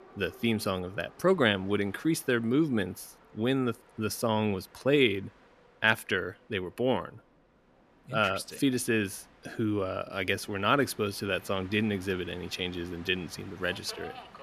the theme song of that program would increase their movements when the the song was played after they were born interesting. Uh, fetuses who uh, I guess were not exposed to that song didn't exhibit any changes and didn't seem to register it